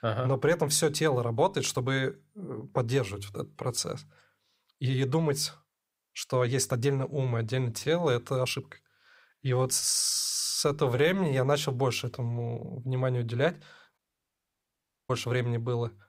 но при этом все тело работает, чтобы поддерживать вот этот процесс. И думать, что есть отдельно ум и отдельное тело, это ошибка. И вот с этого времени я начал больше этому внимания уделять. больше времени было